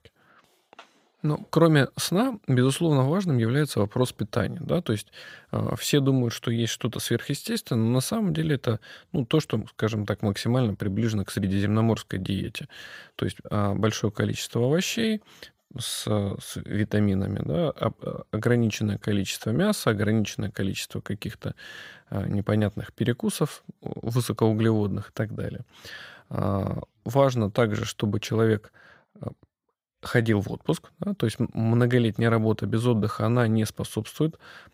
Но кроме сна, безусловно, важным является вопрос питания. Да? То есть все думают, что есть что-то сверхъестественное, но на самом деле это ну, то, что, скажем так, максимально приближено к средиземноморской диете. То есть большое количество овощей с, с витаминами, да? ограниченное количество мяса, ограниченное количество каких-то непонятных перекусов, высокоуглеводных и так далее. Важно также, чтобы человек ходил в отпуск, да, то есть многолетняя работа без отдыха, она не способствует м- м-